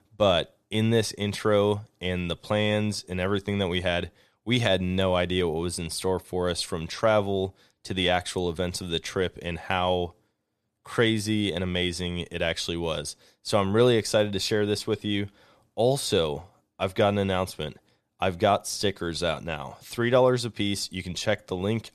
But in this intro and the plans and everything that we had, we had no idea what was in store for us from travel to the actual events of the trip and how. Crazy and amazing, it actually was. So, I'm really excited to share this with you. Also, I've got an announcement. I've got stickers out now. $3 a piece. You can check the link